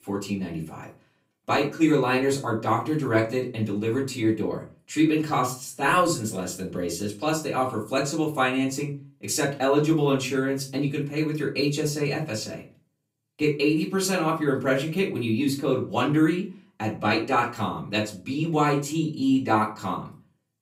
$14.95 bite clear aligners are doctor directed and delivered to your door treatment costs thousands less than braces plus they offer flexible financing accept eligible insurance and you can pay with your hsa fsa Get 80% off your impression kit when you use code WONDERY at That's Byte.com. That's B-Y-T-E dot